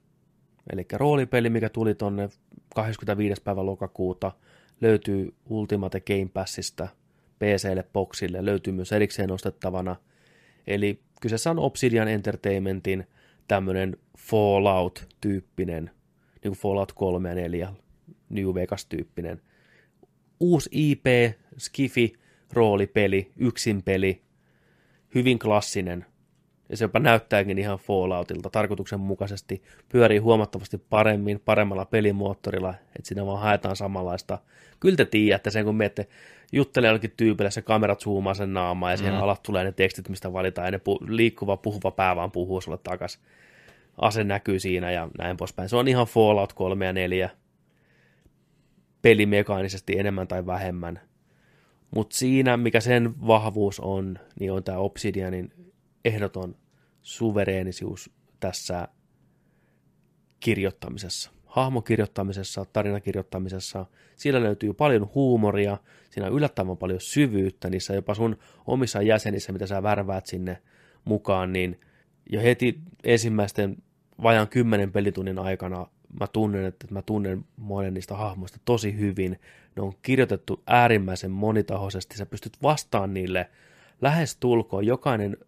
eli roolipeli, mikä tuli tonne 25. päivä lokakuuta. Löytyy Ultimate Game Passista pc Boxille, löytyy myös erikseen ostettavana. Eli kyseessä on Obsidian Entertainmentin tämmönen Fallout-tyyppinen, niin kuin Fallout 3 ja 4, New Vegas-tyyppinen. Uusi IP, Skifi-roolipeli, yksinpeli, hyvin klassinen. Ja se jopa näyttääkin ihan Falloutilta mukaisesti pyörii huomattavasti paremmin, paremmalla pelimoottorilla, että siinä vaan haetaan samanlaista. Kyllä te että sen kun miette, juttelee jollakin tyypillä, se kamera zoomaa sen naamaa ja mm. sen alat tulee ne tekstit, mistä valitaan, ne pu- liikkuva puhuva pää vaan puhuu sulle takas. Ase näkyy siinä ja näin poispäin. Se on ihan Fallout 3 ja 4. Pelimekaanisesti enemmän tai vähemmän. Mutta siinä, mikä sen vahvuus on, niin on tämä Obsidianin ehdoton suvereenisuus tässä kirjoittamisessa. Hahmokirjoittamisessa, tarinakirjoittamisessa, siellä löytyy paljon huumoria, siinä on yllättävän paljon syvyyttä, niissä jopa sun omissa jäsenissä, mitä sä värväät sinne mukaan, niin jo heti ensimmäisten vajaan kymmenen pelitunnin aikana mä tunnen, että mä tunnen monen niistä hahmoista tosi hyvin. Ne on kirjoitettu äärimmäisen monitahoisesti, sä pystyt vastaan niille lähestulkoon, jokainen